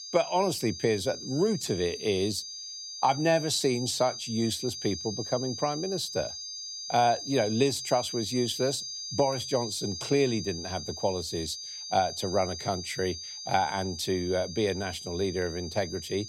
But honestly, Piers, at the root of it is I've never seen such useless people becoming Prime Minister. Uh, you know, Liz Truss was useless. Boris Johnson clearly didn't have the qualities uh, to run a country uh, and to uh, be a national leader of integrity.